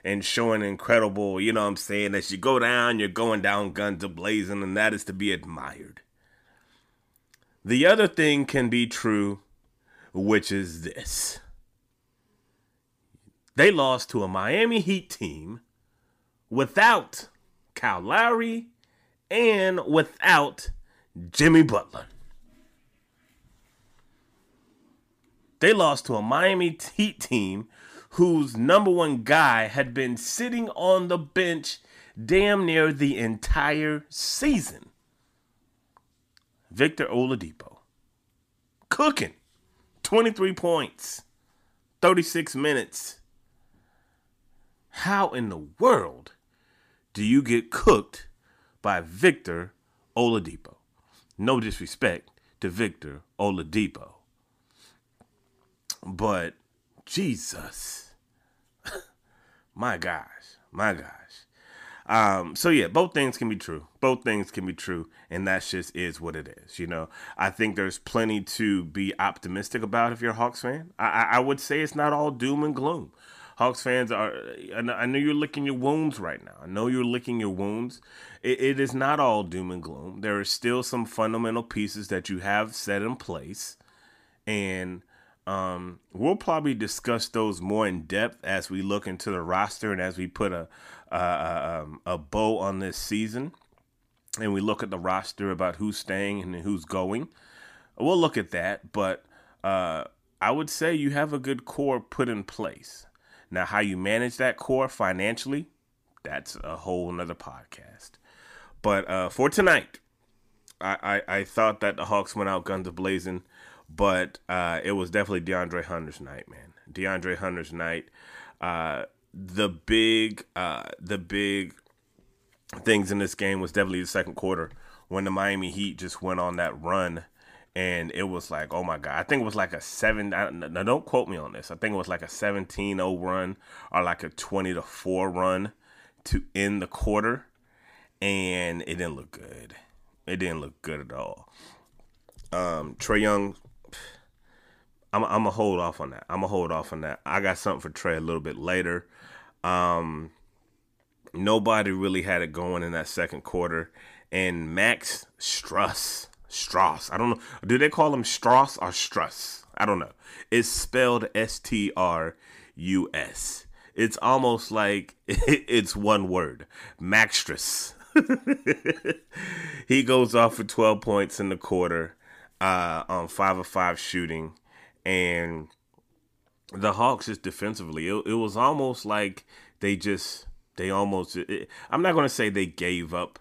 And showing incredible, you know what I'm saying? As you go down, you're going down guns to blazing, and that is to be admired. The other thing can be true, which is this they lost to a Miami Heat team without Cal Lowry and without Jimmy Butler. They lost to a Miami Heat team. Whose number one guy had been sitting on the bench damn near the entire season? Victor Oladipo. Cooking. 23 points, 36 minutes. How in the world do you get cooked by Victor Oladipo? No disrespect to Victor Oladipo. But. Jesus. my gosh. My gosh. Um, so, yeah, both things can be true. Both things can be true. And that just is what it is. You know, I think there's plenty to be optimistic about if you're a Hawks fan. I, I would say it's not all doom and gloom. Hawks fans are. I know you're licking your wounds right now. I know you're licking your wounds. It, it is not all doom and gloom. There are still some fundamental pieces that you have set in place. And um we'll probably discuss those more in depth as we look into the roster and as we put a a, a a bow on this season and we look at the roster about who's staying and who's going we'll look at that but uh i would say you have a good core put in place now how you manage that core financially that's a whole nother podcast but uh for tonight i i, I thought that the hawks went out guns of blazing but uh, it was definitely DeAndre Hunter's night, man. DeAndre Hunter's night. Uh, the big, uh, the big things in this game was definitely the second quarter when the Miami Heat just went on that run, and it was like, oh my god! I think it was like a seven. Now don't quote me on this. I think it was like a seventeen zero run or like a twenty to four run to end the quarter, and it didn't look good. It didn't look good at all. Um, Trey Young. I'm going to hold off on that. I'ma hold off on that. I got something for Trey a little bit later. Um nobody really had it going in that second quarter. And Max Struss. Strass. I don't know. Do they call him Strass or Strauss? I don't know. It's spelled S T R U S. It's almost like it's one word. Max Stress. he goes off for twelve points in the quarter uh on five of five shooting. And the Hawks just defensively, it, it was almost like they just—they almost—I'm not gonna say they gave up,